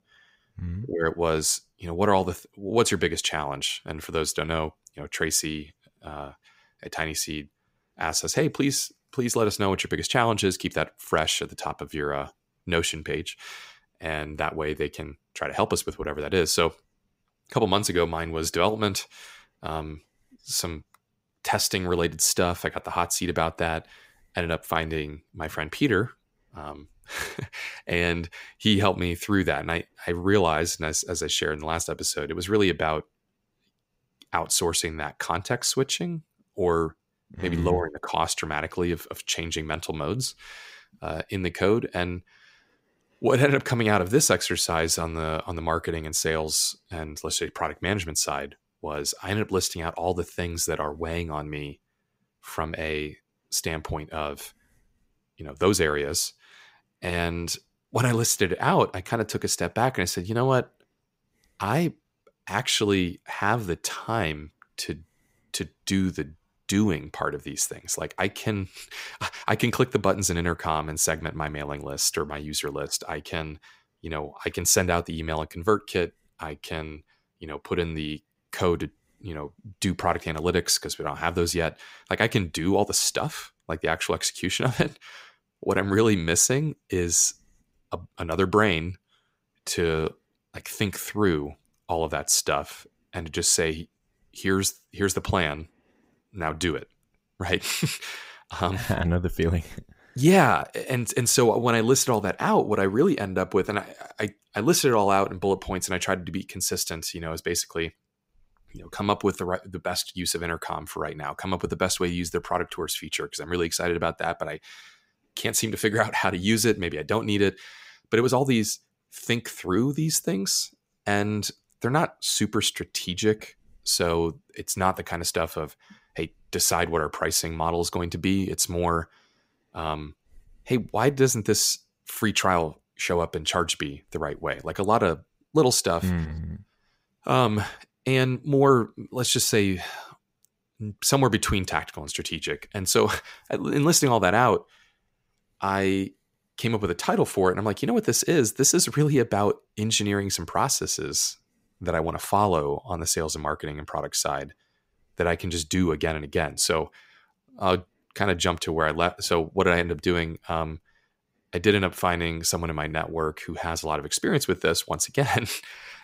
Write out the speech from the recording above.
Mm-hmm. Where it was, you know, what are all the th- what's your biggest challenge? And for those who don't know, you know, Tracy uh, at Tiny Seed asked us, hey, please, please let us know what your biggest challenge is. Keep that fresh at the top of your uh, Notion page, and that way they can try to help us with whatever that is. So, a couple months ago, mine was development. Um, some Testing related stuff, I got the hot seat about that, ended up finding my friend Peter um, and he helped me through that. And I, I realized, and as, as I shared in the last episode, it was really about outsourcing that context switching or maybe lowering mm-hmm. the cost dramatically of, of changing mental modes uh, in the code. And what ended up coming out of this exercise on the, on the marketing and sales and let's say product management side, was i ended up listing out all the things that are weighing on me from a standpoint of you know those areas and when i listed it out i kind of took a step back and i said you know what i actually have the time to to do the doing part of these things like i can i can click the buttons in intercom and segment my mailing list or my user list i can you know i can send out the email and convert kit i can you know put in the Code to you know do product analytics because we don't have those yet. Like I can do all the stuff, like the actual execution of it. What I'm really missing is a, another brain to like think through all of that stuff and to just say, "Here's here's the plan. Now do it." Right? um, I know the feeling. yeah, and and so when I listed all that out, what I really end up with, and I, I I listed it all out in bullet points and I tried to be consistent. You know, is basically you know, come up with the right the best use of intercom for right now. Come up with the best way to use their product tours feature because I'm really excited about that, but I can't seem to figure out how to use it. Maybe I don't need it. But it was all these think through these things. And they're not super strategic. So it's not the kind of stuff of, hey, decide what our pricing model is going to be. It's more, um, hey, why doesn't this free trial show up in charge be the right way? Like a lot of little stuff. Mm-hmm. Um and more, let's just say, somewhere between tactical and strategic. And so, in listing all that out, I came up with a title for it. And I'm like, you know what this is? This is really about engineering some processes that I want to follow on the sales and marketing and product side that I can just do again and again. So, I'll kind of jump to where I left. So, what did I end up doing? Um, I did end up finding someone in my network who has a lot of experience with this once again,